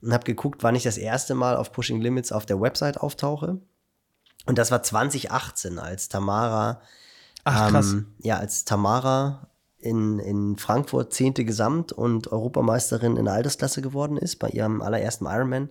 und habe geguckt, wann ich das erste Mal auf Pushing Limits auf der Website auftauche. Und das war 2018, als Tamara Ach, ähm, krass. ja als Tamara in, in Frankfurt Zehnte Gesamt und Europameisterin in Altersklasse geworden ist bei ihrem allerersten Ironman